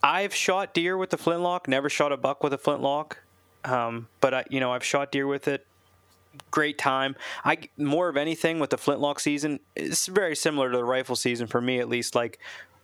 I've shot deer with the Flintlock, never shot a buck with a Flintlock. Um, but I, you know, I've shot deer with it. Great time. I more of anything with the Flintlock season, it's very similar to the rifle season for me, at least like,